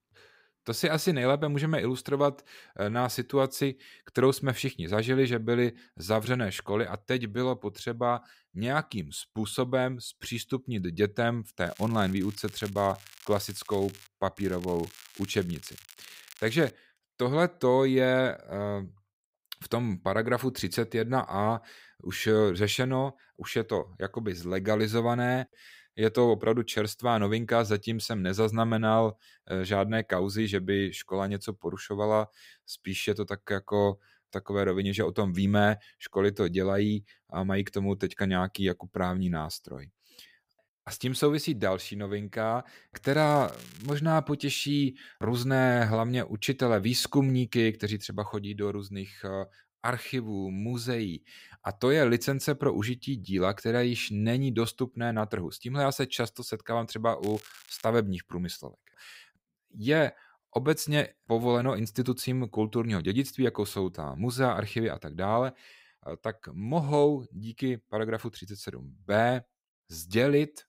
To si asi nejlépe můžeme ilustrovat na situaci, kterou jsme všichni zažili, že byly zavřené školy a teď bylo potřeba nějakým způsobem zpřístupnit dětem v té online výuce třeba klasickou papírovou učebnici. Takže tohle to je v tom paragrafu 31a už řešeno, už je to jakoby zlegalizované, je to opravdu čerstvá novinka, zatím jsem nezaznamenal žádné kauzy, že by škola něco porušovala, spíš je to tak jako takové rovině, že o tom víme, školy to dělají a mají k tomu teď nějaký jako právní nástroj. A s tím souvisí další novinka, která možná potěší různé, hlavně učitele, výzkumníky, kteří třeba chodí do různých archivů, muzeí. A to je licence pro užití díla, která již není dostupné na trhu. S tímhle já se často setkávám třeba u stavebních průmyslovek. Je obecně povoleno institucím kulturního dědictví, jako jsou ta muzea, archivy a tak dále, tak mohou díky paragrafu 37b sdělit,